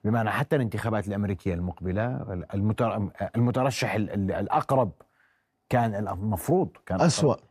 بمعنى حتى الانتخابات الأمريكية المقبلة المترشح الأقرب كان المفروض كان أسوأ